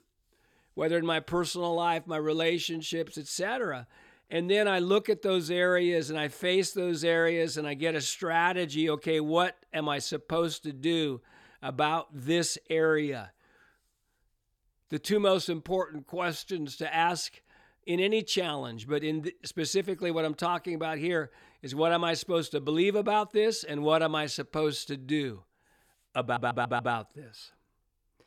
whether in my personal life my relationships etc and then I look at those areas and I face those areas and I get a strategy okay what am I supposed to do about this area the two most important questions to ask in any challenge but in the, specifically what I'm talking about here is what am I supposed to believe about this and what am I supposed to do About